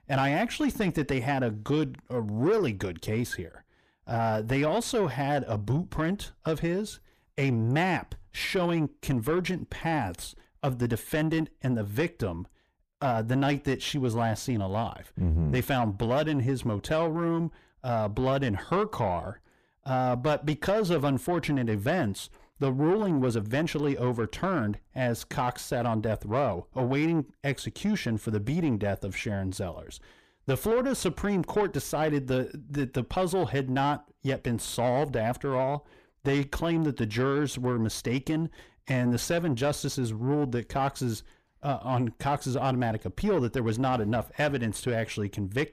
And I actually think that they had a good, a really good case here. Uh, they also had a boot print of his. A map showing convergent paths of the defendant and the victim uh, the night that she was last seen alive. Mm-hmm. They found blood in his motel room, uh, blood in her car. Uh, but because of unfortunate events, the ruling was eventually overturned as Cox sat on death row, awaiting execution for the beating death of Sharon Zellers. The Florida Supreme Court decided that the, the puzzle had not yet been solved after all. They claimed that the jurors were mistaken, and the seven justices ruled that Cox's uh, on Cox's automatic appeal that there was not enough evidence to actually